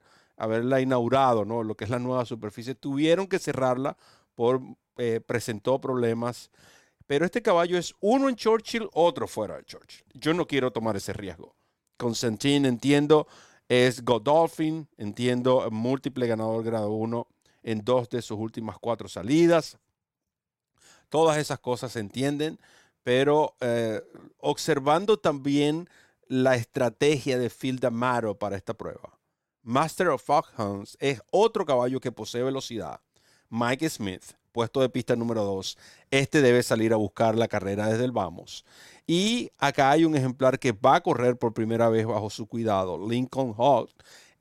haberla inaugurado, no lo que es la nueva superficie, tuvieron que cerrarla, por eh, presentó problemas. Pero este caballo es uno en Churchill, otro fuera de Churchill. Yo no quiero tomar ese riesgo. Constantine, entiendo, es Godolphin, entiendo, múltiple ganador grado 1 en dos de sus últimas cuatro salidas. Todas esas cosas se entienden, pero eh, observando también la estrategia de Phil Amaro para esta prueba. Master of Falk Hunts es otro caballo que posee velocidad, Mike Smith. Puesto de pista número 2. Este debe salir a buscar la carrera desde el vamos. Y acá hay un ejemplar que va a correr por primera vez bajo su cuidado. Lincoln Holt.